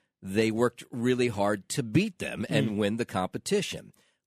they worked really hard to beat them and mm. win the competition.